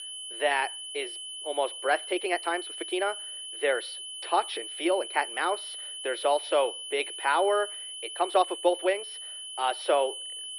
that is almost breathtaking at times with fakina there's touch and feel and cat and mouse there's also big power it comes off of both wings uh, so